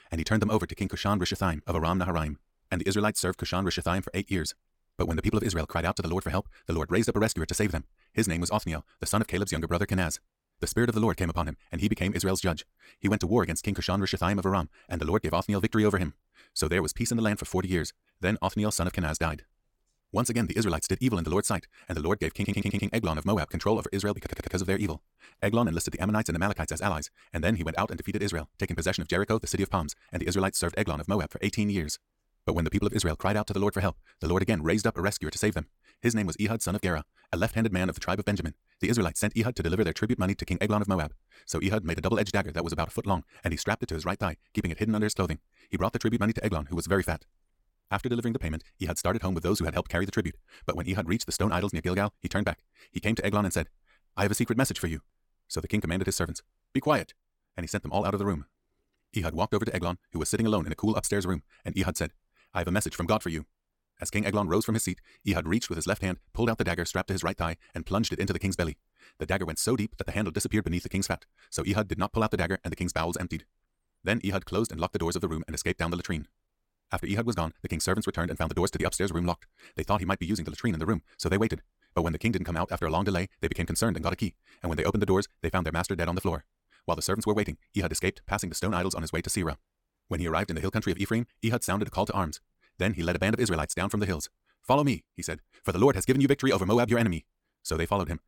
and he turned them over to King Cushan Rishathaim of Aram Naharaim. And the Israelites served Cushan Rishathaim for eight years. But when the people of Israel cried out to the Lord for help, the Lord raised up a rescuer to save them. His name was Othniel, the son of Caleb's younger brother Kenaz. The Spirit of the Lord came upon him, and he became Israel's judge. He went to war against King Cushan Rishathaim of Aram, and the Lord gave Othniel victory over him. So there was peace in the land for forty years. Then Othniel son of Kenaz died. Once again the Israelites did evil in the Lord's sight, and the Lord gave King Eglon of Moab control over Israel because of their evil. Eglon enlisted the Ammonites and Amalekites as allies, and then he went out and defeated Israel, taking possession of Jericho, the city of palms, and the Israelites served Eglon of Moab for eighteen years. But when the people of Israel cried out to the Lord for help, the Lord again raised up a rescuer to save them. His name was Ehud, son of Gera, a left handed man of the tribe of Benjamin. The Israelites sent Ehud to deliver their tribute money to King Eglon of Moab. So Ehud made a double edged dagger that was about a foot long, and he strapped it to his right thigh, keeping it hidden under his clothing. He brought the tribute money to Eglon, who was very fat. After delivering the payment, Ehud started home with those who had helped carry the tribute. But when Ehud reached the stone idols near Gilgal he turned back. He came to Eglon and said, I have a secret message for you. So the king commanded his servants, Be quiet! and he sent them all out of the room. Ehud walked over to Eglon, who was sitting alone in a cool upstairs room, and Ehud said, I have a message from God for you. As King Eglon rose from his seat, Ehud reached with his left hand Pulled out the dagger strapped to his right thigh and plunged it into the king's belly. The dagger went so deep that the handle disappeared beneath the king's fat. So Ehud did not pull out the dagger and the king's bowels emptied. Then Ehud closed and locked the doors of the room and escaped down the latrine. After Ehud was gone, the king's servants returned and found the doors to the upstairs room locked. They thought he might be using the latrine in the room, so they waited. But when the king didn't come out after a long delay, they became concerned and got a key. And when they opened the doors, they found their master dead on the floor. While the servants were waiting, Ehud escaped, passing the stone idols on his way to Seirah. When he arrived in the hill country of Ephraim, Ehud sounded a call to arms. Then he led a band of Israelites down from the hills. Follow me, he said, for the Lord has given you victory over Moab your enemy. So they followed him.